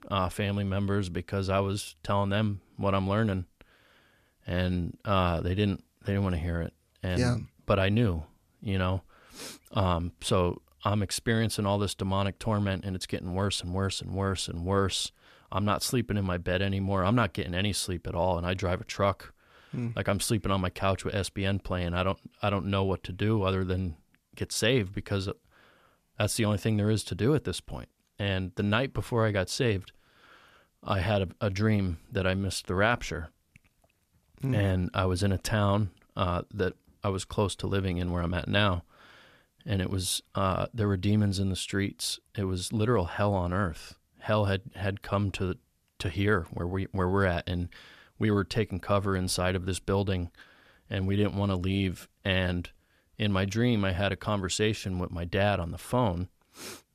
uh, family members because I was telling them what I am learning, and uh, they didn't they didn't want to hear it. And yeah. but I knew, you know. Um, so I am experiencing all this demonic torment, and it's getting worse and worse and worse and worse. I am not sleeping in my bed anymore. I am not getting any sleep at all. And I drive a truck, hmm. like I am sleeping on my couch with SBN playing. I don't I don't know what to do other than get saved because that's the only thing there is to do at this point. And the night before I got saved, I had a, a dream that I missed the rapture, mm. and I was in a town uh, that I was close to living in, where I'm at now. And it was uh, there were demons in the streets. It was literal hell on earth. Hell had, had come to to here, where we where we're at, and we were taking cover inside of this building, and we didn't want to leave. And in my dream, I had a conversation with my dad on the phone.